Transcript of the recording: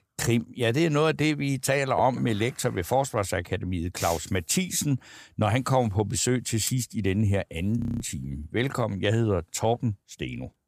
Krim? Ja, det er noget af det, vi taler om med lektor ved Forsvarsakademiet Claus Mathisen, når han kommer på besøg til sidst i denne her anden time. Velkommen, jeg hedder Torben Steno.